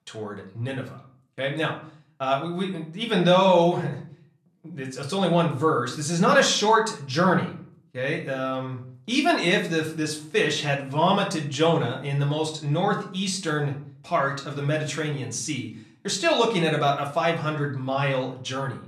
toward Nineveh okay now uh we, we even though It's, it's only one verse this is not a short journey okay um, even if the, this fish had vomited jonah in the most northeastern part of the mediterranean sea you're still looking at about a 500 mile journey